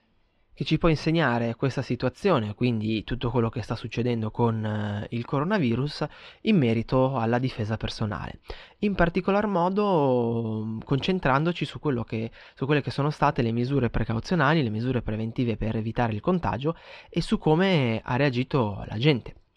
che ci può insegnare questa situazione, quindi tutto quello che sta succedendo con il coronavirus, in merito alla difesa personale. In particolar modo concentrandoci su, quello che, su quelle che sono state le misure precauzionali, le misure preventive per evitare il contagio e su come ha reagito la gente.